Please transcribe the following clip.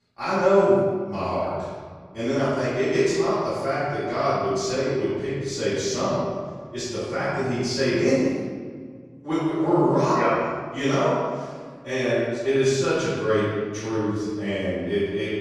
I know my heart, and then I think it, it's not the fact that God would say would pick to save some; it's the fact that He'd save any. We're rotten, yep. you know, and it is such a great truth. And it it